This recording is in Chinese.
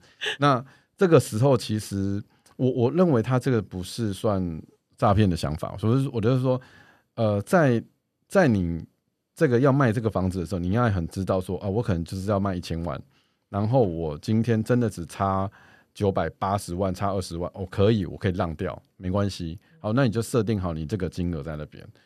。那这个时候其实我我认为他这个不是算诈骗的想法，所以我觉、就、得、是、说。呃，在在你这个要卖这个房子的时候，你应该很知道说啊，我可能就是要卖一千万，然后我今天真的只差九百八十万，差二十万，哦，可以，我可以让掉，没关系。好，那你就设定好你这个金额在那边